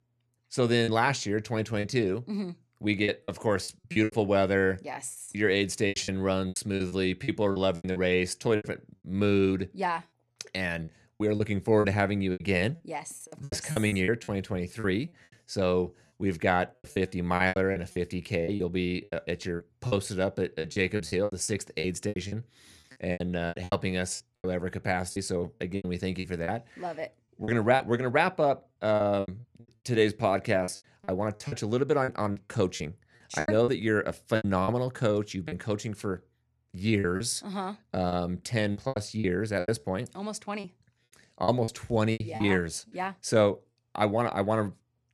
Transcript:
So then last year, 2022, mm-hmm. We get, of course, beautiful weather. Yes, your aid station runs smoothly. People are loving the race. Totally different mood. Yeah, and we're looking forward to having you again. Yes, of this course. This coming year, 2023. So we've got a 50 miler and a 50k. You'll be at your posted up at Jacobs Hill, the sixth aid station, and helping us at whatever capacity. So again, we thank you for that. Love it. We're gonna wrap. We're gonna wrap up um, today's podcast. I wanna to touch a little bit on, on coaching. Sure. I know that you're a phenomenal coach. You've been coaching for years, uh-huh. um, 10 plus years at this point. Almost 20. Almost 20 yeah. years. Yeah. So I wanna